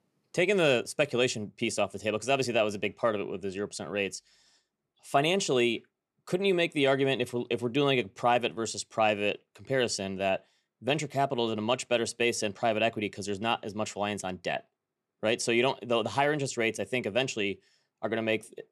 taking the speculation piece off the table, because obviously that was a big part of it with the 0% rates. financially, couldn't you make the argument if we're, if we're doing like a private versus private comparison that venture capital is in a much better space than private equity because there's not as much reliance on debt? right? so you don't, the, the higher interest rates, i think eventually, are going to make